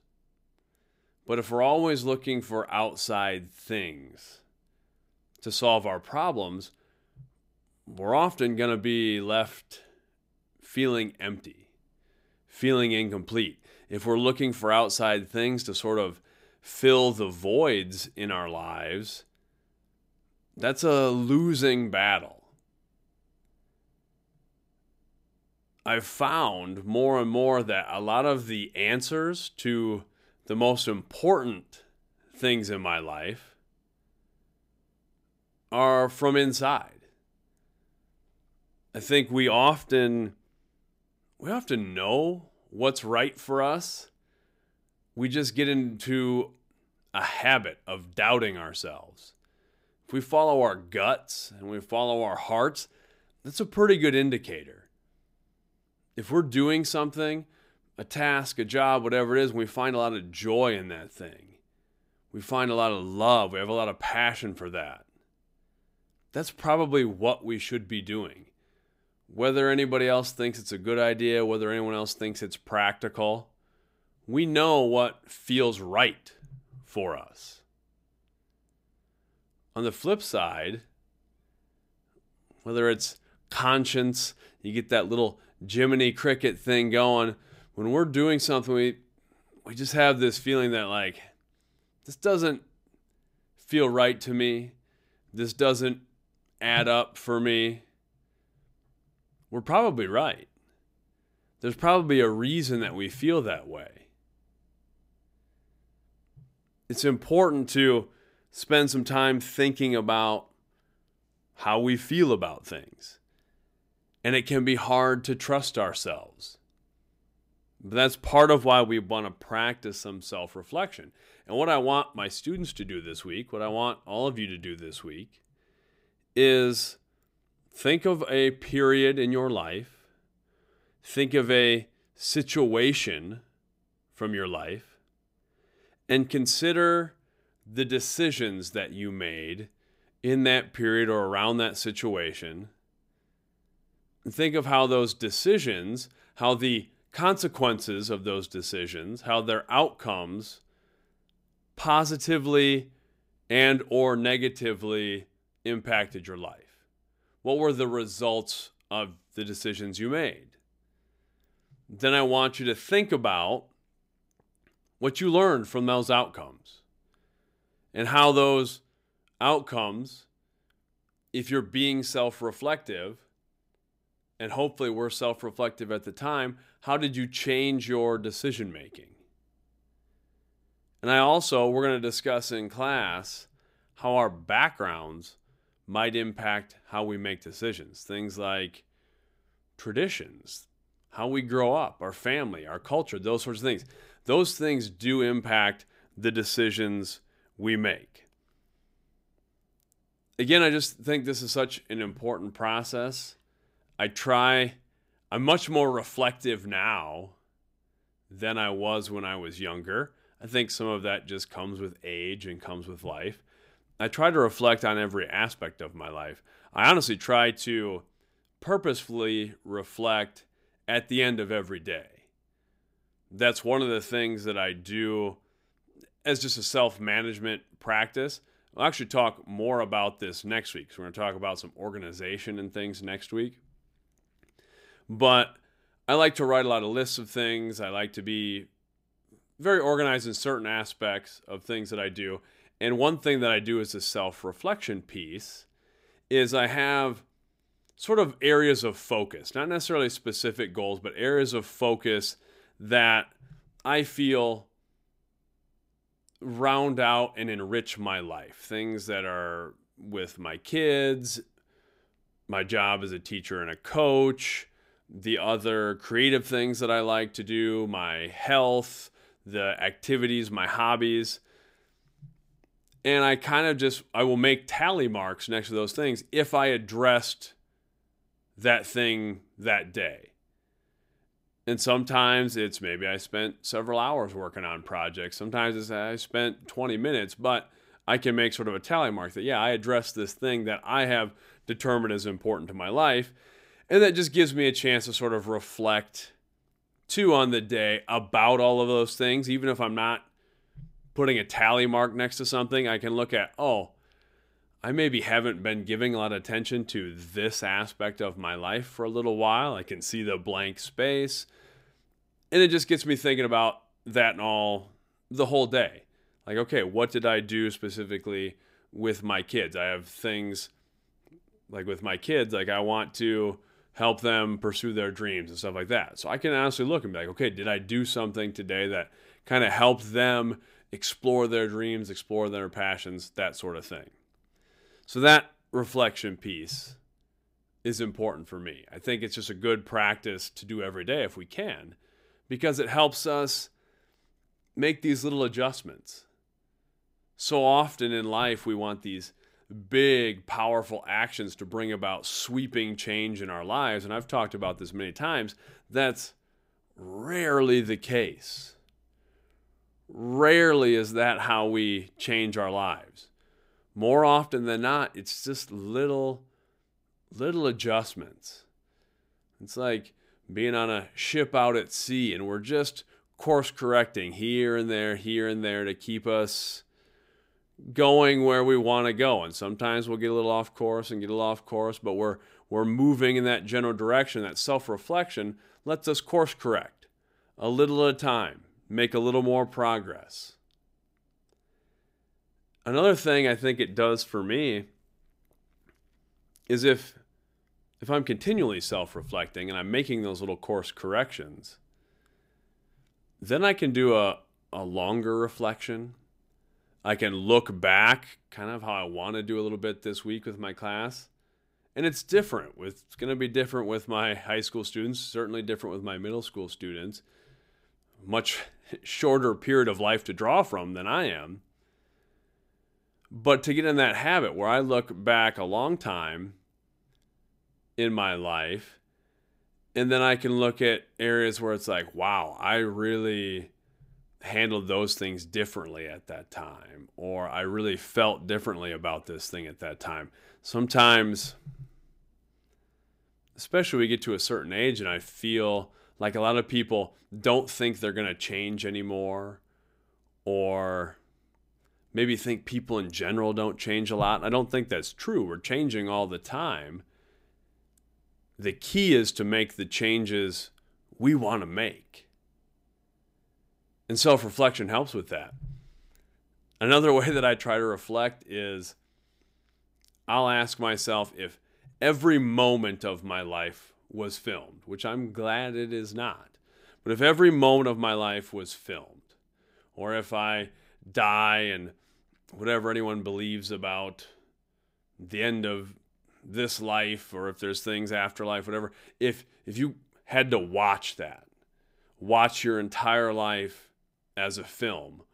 But if we're always looking for outside things to solve our problems, we're often going to be left feeling empty. Feeling incomplete. If we're looking for outside things to sort of fill the voids in our lives, that's a losing battle. I've found more and more that a lot of the answers to the most important things in my life are from inside. I think we often we have to know what's right for us. We just get into a habit of doubting ourselves. If we follow our guts and we follow our hearts, that's a pretty good indicator. If we're doing something, a task, a job, whatever it is, and we find a lot of joy in that thing, we find a lot of love, we have a lot of passion for that, that's probably what we should be doing. Whether anybody else thinks it's a good idea, whether anyone else thinks it's practical, we know what feels right for us. On the flip side, whether it's conscience, you get that little Jiminy Cricket thing going. When we're doing something, we, we just have this feeling that, like, this doesn't feel right to me, this doesn't add up for me we're probably right there's probably a reason that we feel that way it's important to spend some time thinking about how we feel about things and it can be hard to trust ourselves but that's part of why we want to practice some self-reflection and what i want my students to do this week what i want all of you to do this week is Think of a period in your life. Think of a situation from your life and consider the decisions that you made in that period or around that situation. Think of how those decisions, how the consequences of those decisions, how their outcomes positively and or negatively impacted your life. What were the results of the decisions you made? Then I want you to think about what you learned from those outcomes and how those outcomes, if you're being self reflective, and hopefully we're self reflective at the time, how did you change your decision making? And I also, we're going to discuss in class how our backgrounds. Might impact how we make decisions. Things like traditions, how we grow up, our family, our culture, those sorts of things. Those things do impact the decisions we make. Again, I just think this is such an important process. I try, I'm much more reflective now than I was when I was younger. I think some of that just comes with age and comes with life. I try to reflect on every aspect of my life. I honestly try to purposefully reflect at the end of every day. That's one of the things that I do as just a self-management practice. I'll actually talk more about this next week. So we're going to talk about some organization and things next week. But I like to write a lot of lists of things. I like to be very organized in certain aspects of things that I do. And one thing that I do as a self reflection piece is I have sort of areas of focus, not necessarily specific goals, but areas of focus that I feel round out and enrich my life. Things that are with my kids, my job as a teacher and a coach, the other creative things that I like to do, my health, the activities, my hobbies. And I kind of just, I will make tally marks next to those things if I addressed that thing that day. And sometimes it's maybe I spent several hours working on projects. Sometimes it's I spent 20 minutes, but I can make sort of a tally mark that, yeah, I addressed this thing that I have determined is important to my life. And that just gives me a chance to sort of reflect too on the day about all of those things, even if I'm not. Putting a tally mark next to something, I can look at, oh, I maybe haven't been giving a lot of attention to this aspect of my life for a little while. I can see the blank space. And it just gets me thinking about that and all the whole day. Like, okay, what did I do specifically with my kids? I have things like with my kids, like I want to help them pursue their dreams and stuff like that. So I can honestly look and be like, okay, did I do something today that kind of helped them? Explore their dreams, explore their passions, that sort of thing. So, that reflection piece is important for me. I think it's just a good practice to do every day if we can, because it helps us make these little adjustments. So often in life, we want these big, powerful actions to bring about sweeping change in our lives. And I've talked about this many times. That's rarely the case rarely is that how we change our lives more often than not it's just little little adjustments it's like being on a ship out at sea and we're just course correcting here and there here and there to keep us going where we want to go and sometimes we'll get a little off course and get a little off course but we're, we're moving in that general direction that self-reflection lets us course correct a little at a time make a little more progress. Another thing I think it does for me is if if I'm continually self-reflecting and I'm making those little course corrections, then I can do a, a longer reflection. I can look back kind of how I want to do a little bit this week with my class. And it's different. With it's gonna be different with my high school students, certainly different with my middle school students. Much shorter period of life to draw from than I am, but to get in that habit where I look back a long time in my life, and then I can look at areas where it's like, wow, I really handled those things differently at that time, or I really felt differently about this thing at that time. Sometimes, especially, we get to a certain age, and I feel like a lot of people don't think they're going to change anymore, or maybe think people in general don't change a lot. I don't think that's true. We're changing all the time. The key is to make the changes we want to make. And self reflection helps with that. Another way that I try to reflect is I'll ask myself if every moment of my life, was filmed, which I'm glad it is not. But if every moment of my life was filmed, or if I die and whatever anyone believes about the end of this life or if there's things after life, whatever, if if you had to watch that, watch your entire life as a film,